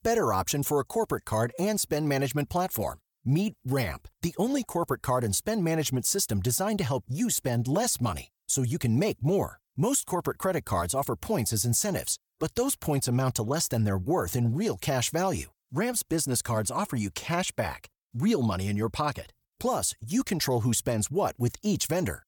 better option for a corporate card and spend management platform meet ramp the only corporate card and spend management system designed to help you spend less money so you can make more most corporate credit cards offer points as incentives but those points amount to less than their worth in real cash value ramp's business cards offer you cash back real money in your pocket plus you control who spends what with each vendor